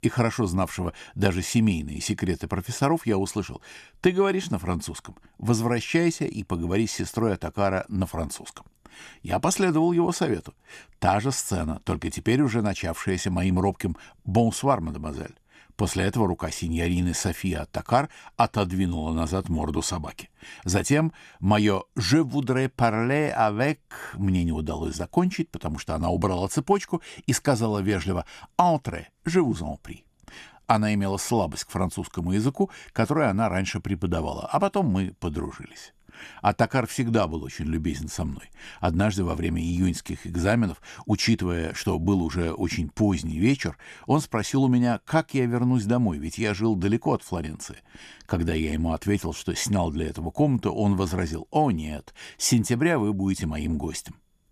и хорошо знавшего даже семейные секреты профессоров, я услышал «Ты говоришь на французском. Возвращайся и поговори с сестрой Атакара на французском». Я последовал его совету. Та же сцена, только теперь уже начавшаяся моим робким «Бонсуар, мадемуазель». После этого рука синьорины София Такар отодвинула назад морду собаки. Затем мое «Je voudrais parler avec» мне не удалось закончить, потому что она убрала цепочку и сказала вежливо Антре, je vous en prie». Она имела слабость к французскому языку, который она раньше преподавала, а потом мы подружились. Атакар всегда был очень любезен со мной. Однажды во время июньских экзаменов, учитывая, что был уже очень поздний вечер, он спросил у меня, как я вернусь домой, ведь я жил далеко от Флоренции. Когда я ему ответил, что снял для этого комнату, он возразил, о нет, с сентября вы будете моим гостем.